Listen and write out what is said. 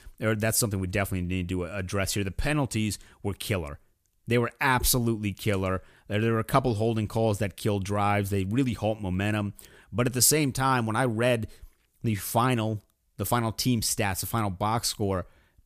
or that's something we definitely need to address here. The penalties were killer. They were absolutely killer. There were a couple holding calls that killed drives. They really halt momentum. But at the same time, when I read the final the final team stats, the final box score.